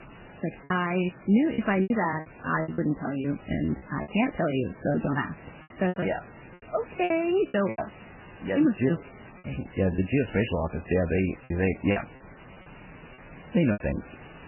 like, I knew if I knew that, I wouldn't tell you and I can't tell you. So don't ask. So I was like, Yeah. Okay. So, yeah. Yeah. Geos- things. yeah. The geospatial office. Yeah. They, they, yeah. They know things.